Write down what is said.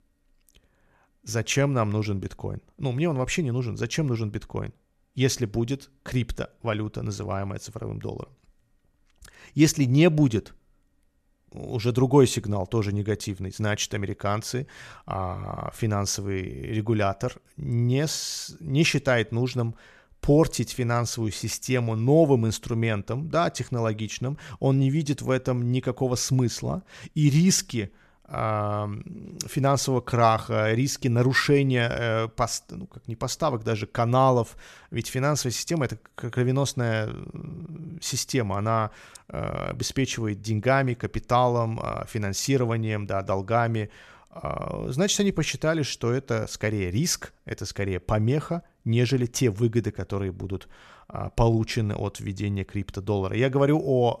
зачем нам нужен биткоин? Ну, мне он вообще не нужен. Зачем нужен биткоин? Если будет криптовалюта, называемая цифровым долларом. Если не будет... Уже другой сигнал тоже негативный. Значит, американцы, финансовый регулятор, не не считает нужным портить финансовую систему новым инструментом, да, технологичным. Он не видит в этом никакого смысла. И риски финансового краха, риски нарушения, ну как не поставок, даже каналов. Ведь финансовая система это кровеносная система она обеспечивает деньгами, капиталом, финансированием, да, долгами. Значит они посчитали, что это скорее риск, это скорее помеха, Нежели те выгоды, которые будут а, получены от введения криптодоллара. Я говорю о